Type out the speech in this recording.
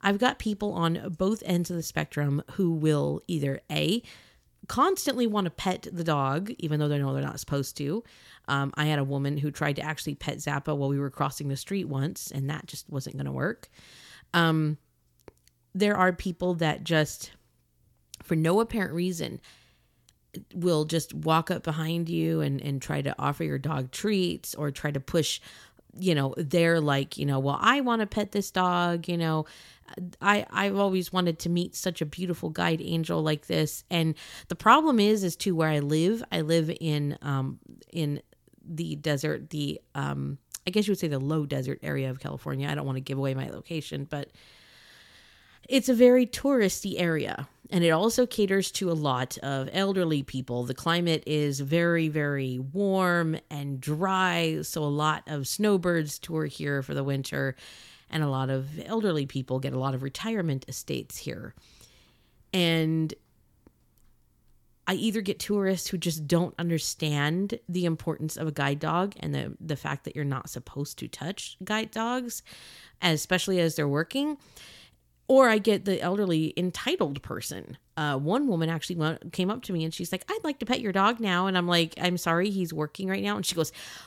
I've got people on both ends of the spectrum who will either a constantly want to pet the dog, even though they know they're not supposed to. Um, I had a woman who tried to actually pet Zappa while we were crossing the street once, and that just wasn't going to work. Um there are people that just for no apparent reason will just walk up behind you and, and try to offer your dog treats or try to push you know they're like you know well i want to pet this dog you know i i've always wanted to meet such a beautiful guide angel like this and the problem is is to where i live i live in um in the desert the um i guess you would say the low desert area of california i don't want to give away my location but it's a very touristy area and it also caters to a lot of elderly people. The climate is very, very warm and dry, so a lot of snowbirds tour here for the winter, and a lot of elderly people get a lot of retirement estates here. And I either get tourists who just don't understand the importance of a guide dog and the, the fact that you're not supposed to touch guide dogs, especially as they're working or i get the elderly entitled person uh, one woman actually went, came up to me and she's like i'd like to pet your dog now and i'm like i'm sorry he's working right now and she goes